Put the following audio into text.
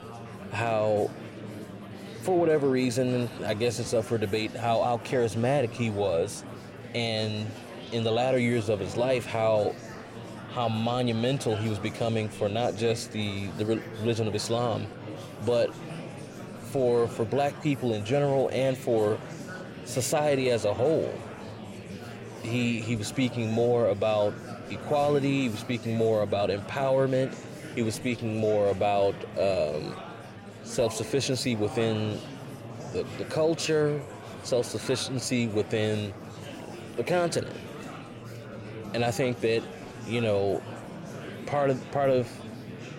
how, for whatever reason, and I guess it's up for debate, how, how charismatic he was, and in the latter years of his life, how how monumental he was becoming for not just the the religion of Islam, but for for black people in general and for society as a whole. He he was speaking more about. Equality. He was speaking more about empowerment. He was speaking more about um, self sufficiency within the the culture, self sufficiency within the continent. And I think that you know, part of part of